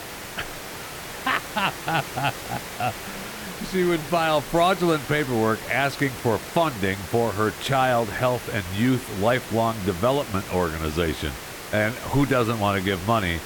She would file fraudulent paperwork asking for funding for her Child Health and Youth Lifelong Development Organization and who doesn't want to give money